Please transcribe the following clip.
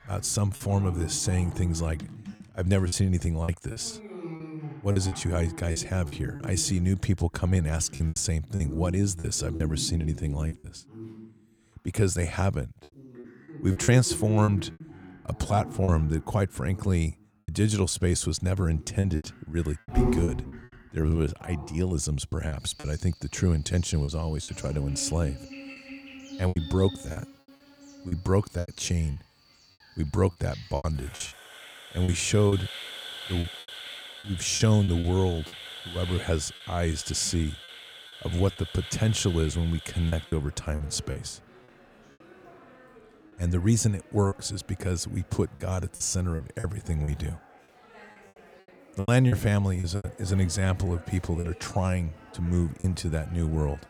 some form of this saying things like, I've never seen anything like this what is it you guys have here i see new people come in asking the same thing what is this i've never seen anything like this because they haven't we've transformed a platform that quite frankly the digital space was never intended really to be good there was idealisms perhaps but i think the true intention was always to try to enslave and we broke that we broke that chain we broke that bondage and we showed the We've shown the world, whoever has eyes to see, of what the potential is when we connect over time and space. And the reason it works is because we put God at the center of everything we do. The Lanyard family is, a, is an example of people that are trying to move into that new world,